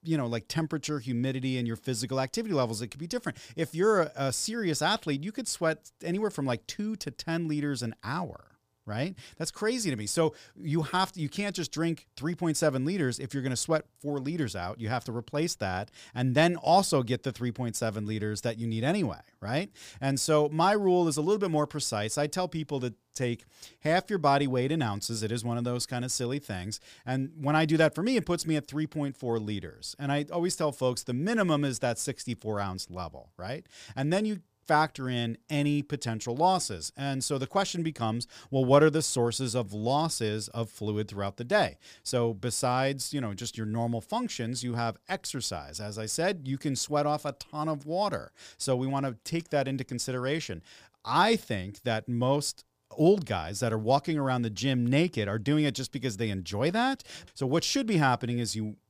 You know, like temperature, humidity, and your physical activity levels. It could be different. If you're a serious athlete, you could sweat anywhere from like two to ten liters an hour. Right, that's crazy to me. So you have to, you can't just drink three point seven liters if you're going to sweat four liters out. You have to replace that, and then also get the three point seven liters that you need anyway. Right, and so my rule is a little bit more precise. I tell people to take half your body weight in ounces. It is one of those kind of silly things, and when I do that for me, it puts me at three point four liters. And I always tell folks the minimum is that sixty-four ounce level. Right, and then you factor in any potential losses. And so the question becomes, well, what are the sources of losses of fluid throughout the day? So besides, you know, just your normal functions, you have exercise. As I said, you can sweat off a ton of water. So we want to take that into consideration. I think that most Old guys that are walking around the gym naked are doing it just because they enjoy that. So what should be happening is you